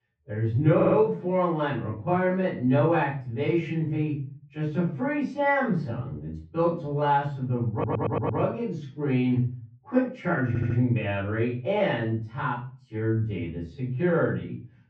there's no 4 line requirement no activation fee just a free samsung that's built to last with a rugged screen quick charging battery and top tier data security